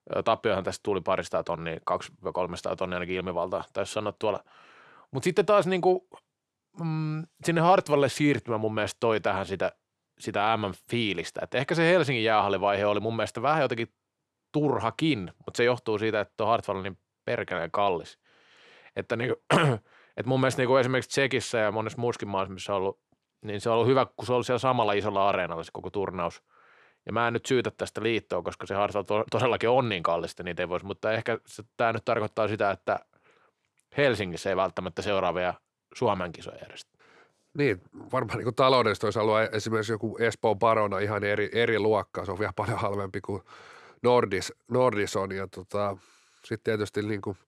Tapiohan tästä tuli parista tonnia, 200-300 tonnia ainakin ilmivaltaa, tässä sanoa tuolla. Mutta sitten taas niin kuin sinne Hartvalle siirtymä mun mielestä toi tähän sitä, sitä fiilistä Ehkä se Helsingin jäähallivaihe oli mun mielestä vähän jotenkin turhakin, mutta se johtuu siitä, että Hartvalle on niin perkeleen kallis. Että, niin, että mun mielestä niin, esimerkiksi Tsekissä ja monessa muuskin maassa, missä on ollut, niin se on ollut hyvä, kun se oli siellä samalla isolla areenalla se koko turnaus. Ja mä en nyt syytä tästä liittoa, koska se Hartwall to- todellakin on niin kallista, niin voisi, mutta ehkä tämä nyt tarkoittaa sitä, että Helsingissä ei välttämättä seuraavia Suomen kisoja Niin, varmaan niin taloudellisesti olisi ollut esimerkiksi joku Espoon Barona ihan eri, eri luokkaa. Se on vielä paljon halvempi kuin Nordis, Nordison. Tota, sit tietysti niin kuin,